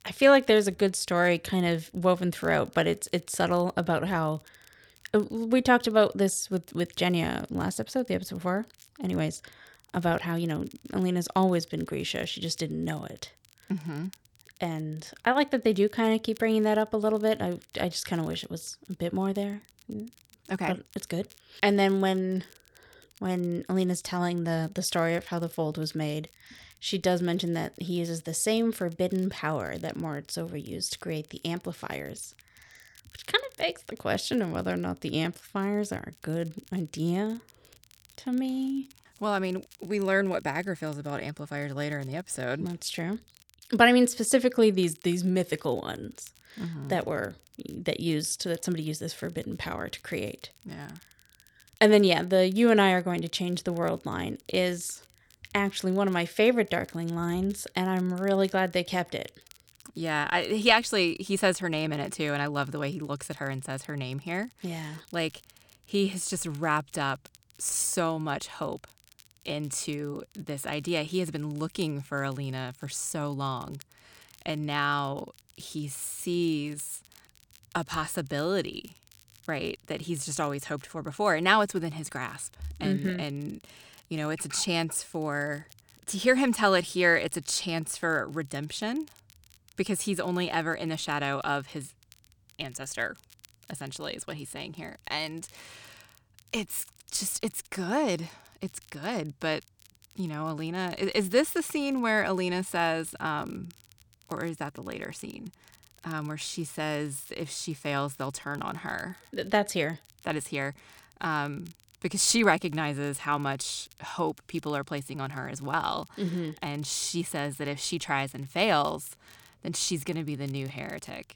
I feel like there's a good story kind of woven throughout. But it's it's subtle about how, we talked about this with, with Jenya last episode, the episode before. Anyways, about how, you know, Alina's always been Grisha. She just didn't know it. Mm-hmm. And I like that they do kind of keep bringing that up a little bit. I I just kind of wish it was a bit more there. Okay, but it's good. And then when when Alina's telling the the story of how the fold was made, she does mention that he uses the same forbidden power that Moritz overused to create the amplifiers, which kind of begs the question of whether or not the amplifiers are a good idea. To me, well, I mean, we learn what Bagger feels about amplifiers later in the episode. That's true. But I mean, specifically these, these mythical ones mm-hmm. that were, that used, to, that somebody used this forbidden power to create. Yeah. And then, yeah, the you and I are going to change the world line is actually one of my favorite Darkling lines, and I'm really glad they kept it. Yeah. I, he actually, he says her name in it, too, and I love the way he looks at her and says her name here. Yeah. Like, he has just wrapped up so much hope into this idea he has been looking for Alina for so long and now he sees a possibility right that he's just always hoped for before and now it's within his grasp and mm-hmm. and you know it's a chance for to hear him tell it here it's a chance for redemption because he's only ever in the shadow of his ancestor essentially is what he's saying here and it's just it's good it's good, but you know, Alina, is, is this the scene where Alina says um, or is that the later scene um where she says if she fails they'll turn on her? That's here. That is here. Um because she recognizes how much hope people are placing on her as well. Mm-hmm. And she says that if she tries and fails, then she's going to be the new heretic